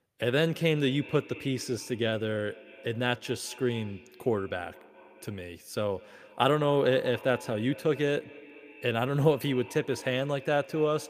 And then came the you put the pieces together, and that just screamed quarterback to me. So I don't know if that's how you took it, and I don't know if he would tip his hand like that to us